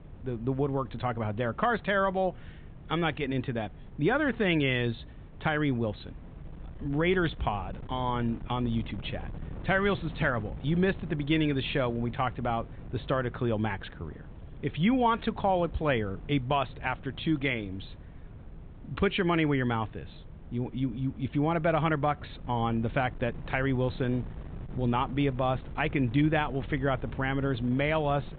the, the woodwork to talk about Derek Carr's terrible. I'm not getting into that. The other thing is Tyree Wilson. Raiders pod on on the YouTube chat. Tyree Wilson's terrible. You missed at the beginning of the show when we talked about the start of Khalil Mack's career. If you want to call a player a bust after two games, put your money where your mouth is. You you, you If you want to bet hundred bucks on the fact that Tyree Wilson. Will not be a bust. I can do that. We'll figure out the parameters. Mail us